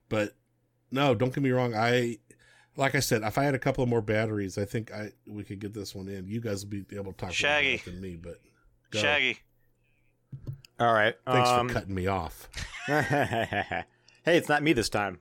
But no, don't get me wrong. I, like I said, if I had a couple of more batteries, I think I we could get this one in. You guys will be able to talk Shaggy. more than me, but go. Shaggy. All right, thanks um, for cutting me off. hey, it's not me this time.